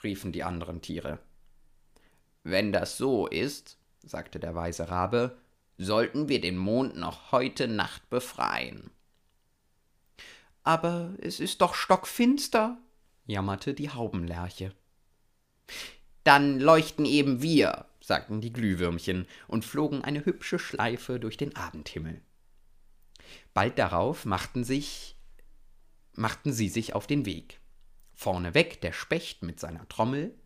riefen die anderen Tiere. Wenn das so ist, sagte der weise Rabe, sollten wir den Mond noch heute Nacht befreien. Aber es ist doch stockfinster, jammerte die Haubenlerche. Dann leuchten eben wir, sagten die Glühwürmchen und flogen eine hübsche Schleife durch den Abendhimmel. Bald darauf machten, sich, machten sie sich auf den Weg. Vorneweg der Specht mit seiner Trommel,